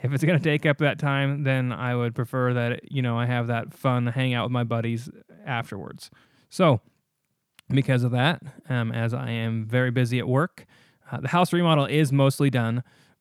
if it's going to take up that time, then I would prefer that it, you know I have that fun to hang out with my buddies afterwards. So, because of that, um, as I am very busy at work, uh, the house remodel is mostly done.